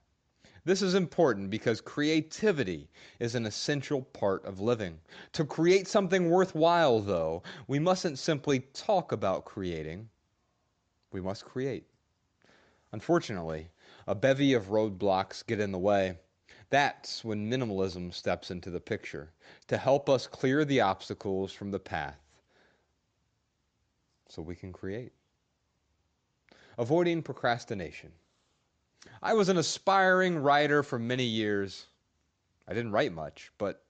This is important because creativity is an essential part of living. To create something worthwhile though, we mustn't simply talk about creating. We must create Unfortunately, a bevy of roadblocks get in the way. That's when minimalism steps into the picture to help us clear the obstacles from the path so we can create. Avoiding procrastination. I was an aspiring writer for many years. I didn't write much, but